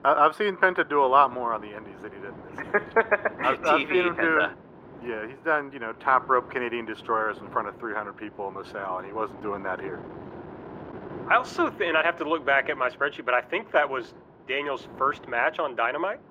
I've seen Penta do a lot more on the indies than he did in this. Game. I've, I've seen him do, yeah, he's done, you know, top rope Canadian destroyers in front of three hundred people in the cell, and he wasn't doing that here. I also think I'd have to look back at my spreadsheet, but I think that was Daniel's first match on Dynamite.